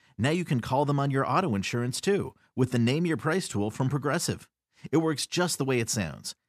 Now you can call them on your auto insurance too with the Name Your Price tool from Progressive. It works just the way it sounds.